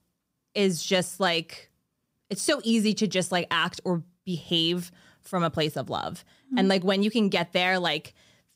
is just like. It's so easy to just like act or behave from a place of love. Mm. And like when you can get there, like